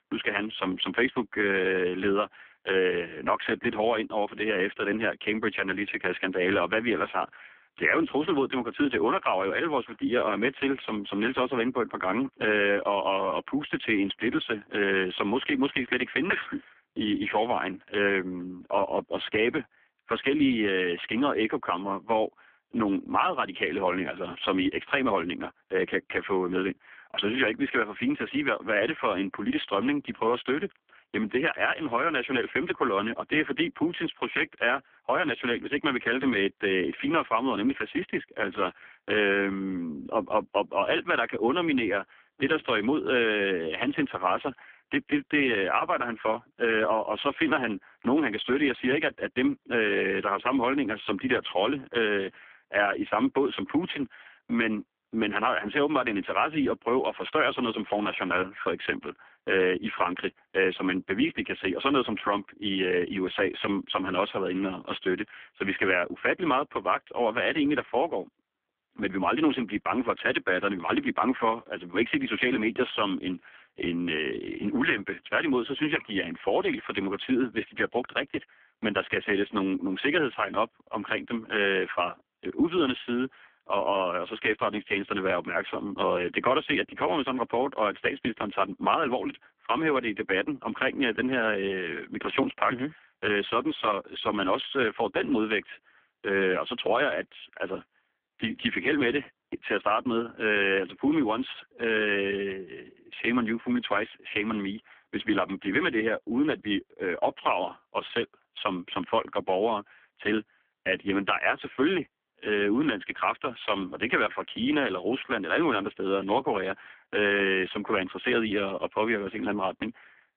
Nu skal han som, som Facebook-leder nok sætte lidt hårdere ind over for det her efter den her Cambridge Analytica-skandale og hvad vi ellers har. Det er jo en trussel mod demokratiet. Det undergraver jo alle vores værdier og er med til, som, som Nils også har været inde på et par gange, og puste til en splittelse, som måske måske slet ikke findes i, i forvejen, og, og, og skabe forskellige skinger og hvor nogle meget radikale holdninger, altså som i ekstreme holdninger, kan, kan få medvind. Og så synes jeg ikke, vi skal være for fine til at sige, hvad, hvad er det for en politisk strømning, de prøver at støtte? Jamen det her er en femte kolonne, og det er fordi Putins projekt er nationalt. hvis ikke man vil kalde det med et, et finere fremmede, nemlig fascistisk. Altså, øhm, og, og, og, og alt hvad der kan underminere det, der står imod øh, hans interesser, det, det, det arbejder han for, øh, og, og så finder han nogen, han kan støtte. Jeg siger ikke, at, at dem, øh, der har samme holdninger altså, som de der trolde, øh, er i samme båd som Putin, men... Men han, har, han ser åbenbart en interesse i at prøve at forstørre sådan noget som Front National, for eksempel, øh, i Frankrig, øh, som man bevisligt kan se, og sådan noget som Trump i, øh, i USA, som, som han også har været inde og, og støtte. Så vi skal være ufattelig meget på vagt over, hvad er det egentlig, der foregår. Men vi må aldrig nogensinde blive bange for at tage debatterne, vi må aldrig blive bange for... Altså, vi må ikke se de sociale medier som en, en, øh, en ulempe. Tværtimod, så synes jeg, at de er en fordel for demokratiet, hvis de bliver brugt rigtigt. Men der skal sættes nogle, nogle sikkerhedshegn op omkring dem øh, fra udbydernes side. Og, og, og så skal efterretningstjenesterne være opmærksomme. Og øh, det er godt at se, at de kommer med sådan en rapport, og at statsministeren tager den meget alvorligt, fremhæver det i debatten omkring øh, den her øh, migrationspakt, mm-hmm. øh, sådan så, så man også får den modvægt. Øh, og så tror jeg, at altså, de, de fik held med det til at starte med. Øh, altså, fool me once, øh, shame on you. Fool me twice, shame on me. Hvis vi lader dem blive ved med det her, uden at vi øh, opdrager os selv som, som folk og borgere til, at jamen, der er selvfølgelig Øh, udenlandske kræfter, som, og det kan være fra Kina, eller Rusland, eller alle mulige andre steder, Nordkorea, øh, som kunne være interesseret i at, at påvirke os i en eller anden retning.